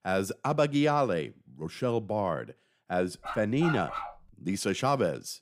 as Abagiale Rochelle Bard, as Fenina Lisa Chavez,